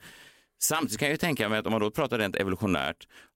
Samtidigt kan jag ju tänka mig att om man då pratar rent evolutionärt,